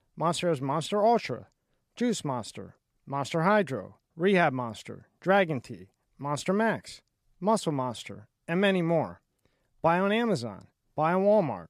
Monster has Monster Ultra, Juice Monster, Monster Hydro, Rehab Monster, Dragon Tea, Monster Max, Muscle Monster, and many more. Buy on Amazon, buy on